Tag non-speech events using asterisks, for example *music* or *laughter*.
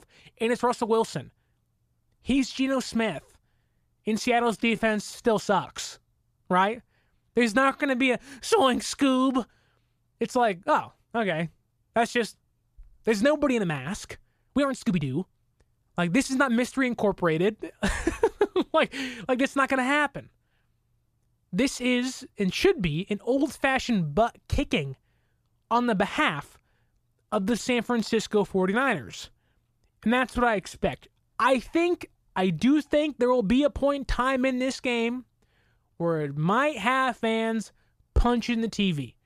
and it's Russell Wilson. He's Geno Smith. in Seattle's defense still sucks, right? There's not gonna be a sewing Scoob. It's like, oh, okay. That's just. There's nobody in a mask. We aren't Scooby-Doo. Like this is not Mystery Incorporated. *laughs* Like, like, it's not going to happen. This is and should be an old fashioned butt kicking on the behalf of the San Francisco 49ers. And that's what I expect. I think, I do think there will be a point in time in this game where it might have fans punching the TV,